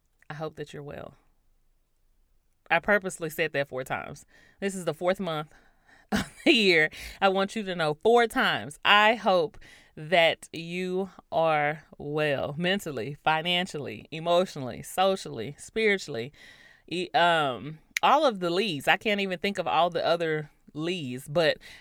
I hope that you're well. I purposely said that four times. This is the fourth month of the year. I want you to know four times. I hope that you are well mentally, financially, emotionally, socially, spiritually. Um, all of the leads. I can't even think of all the other leads, but